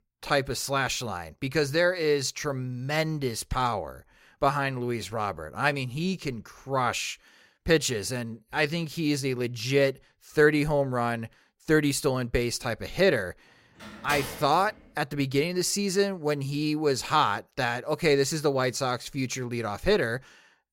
type of slash line because there is tremendous power behind Luis Robert. I mean, he can crush pitches. And I think he is a legit 30 home run, 30 stolen base type of hitter. I thought. At the beginning of the season, when he was hot, that okay, this is the White Sox future leadoff hitter,